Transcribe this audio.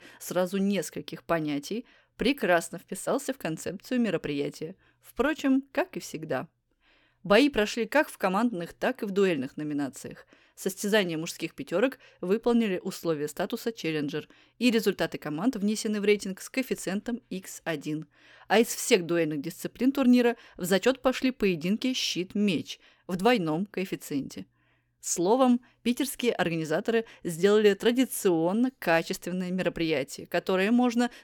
сразу нескольких понятий, прекрасно вписался в концепцию мероприятия. Впрочем, как и всегда. Бои прошли как в командных, так и в дуэльных номинациях. Состязания мужских пятерок выполнили условия статуса «Челленджер», и результаты команд внесены в рейтинг с коэффициентом x 1 А из всех дуэльных дисциплин турнира в зачет пошли поединки «Щит-меч» в двойном коэффициенте. Словом, питерские организаторы сделали традиционно качественное мероприятие, которое можно